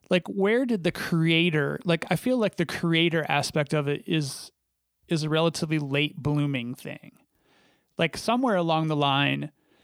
like where did the creator like i feel like the creator aspect of it is is a relatively late blooming thing like somewhere along the line